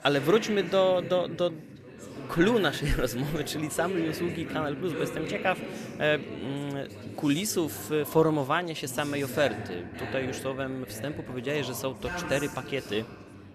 ale wróćmy do. do, do, do klu naszej rozmowy, czyli samej usługi Kanal+, Plus, bo jestem ciekaw, kulisów, formowania się samej oferty. Tutaj już słowem wstępu powiedziałem, że są to cztery pakiety